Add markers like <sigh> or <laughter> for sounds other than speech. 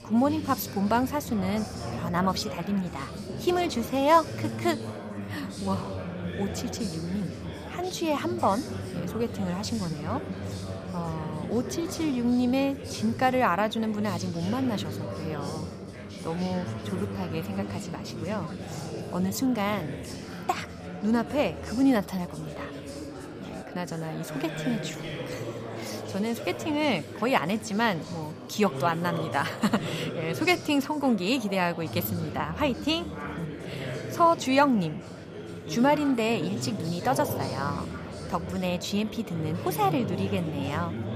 굿모닝 팝스 본방 사수는 변함없이 달립니다. 힘을 주세요. 크크 <laughs> 와 5776님 한 주에 한번 예, 소개팅을 하신 거네요. 어, 5776님의 진가를 알아주는 분은 아직 못 만나셔서 그래요. 너무 조급하게 생각하지 마시고요. 어느 순간 눈앞에 그분이 나타날 겁니다. 예, 그나저나 이 소개팅에 추억. 저는 소개팅을 거의 안 했지만 뭐 기억도 안 납니다. 예, 소개팅 성공기 기대하고 있겠습니다. 화이팅. 서주영 님. 주말인데 일찍 눈이 떠졌어요. 덕분에 GMP 듣는 호사를 누리겠네요.